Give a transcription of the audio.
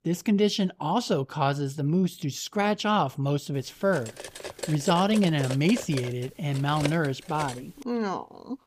this condition also causes the moose to scratch off most of its fur, resulting in an emaciated and malnourished body. No.